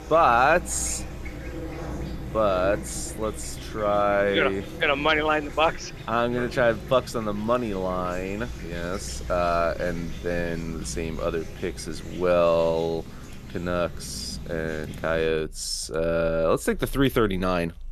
But but let's try. You to money line the bucks. I'm gonna try bucks on the money line. Yes. Uh, and then the same other picks as well. Canucks and Coyotes. Uh, Let's take the